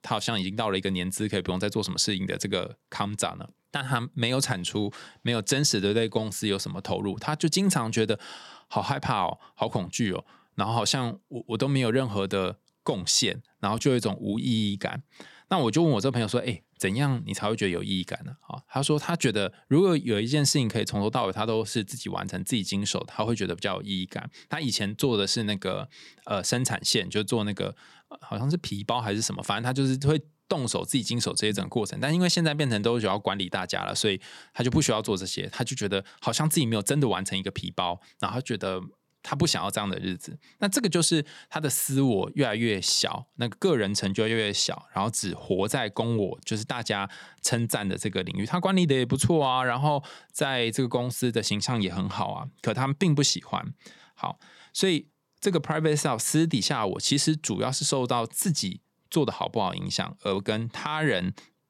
他好像已经到了一个年资，可以不用再做什么事情的这个 come 康 n 了。但他没有产出，没有真实的对公司有什么投入，他就经常觉得好害怕哦，好恐惧哦。然后好像我我都没有任何的贡献，然后就有一种无意义感。那我就问我这朋友说：“哎。”怎样你才会觉得有意义感呢？啊、哦，他说他觉得如果有一件事情可以从头到尾他都是自己完成、自己经手，他会觉得比较有意义感。他以前做的是那个呃生产线，就做那个好像是皮包还是什么，反正他就是会动手自己经手这一整个过程。但因为现在变成都需要管理大家了，所以他就不需要做这些，他就觉得好像自己没有真的完成一个皮包，然后他觉得。他不想要这样的日子，那这个就是他的私我越来越小，那个个人成就越,來越小，然后只活在公我，就是大家称赞的这个领域，他管理的也不错啊，然后在这个公司的形象也很好啊，可他们并不喜欢。好，所以这个 private self 私底下我其实主要是受到自己做的好不好影响，而跟他人